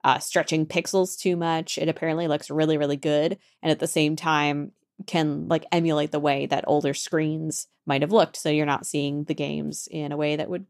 uh, stretching pixels too much. It apparently looks really, really good. And at the same time, can like emulate the way that older screens might have looked. So you're not seeing the games in a way that would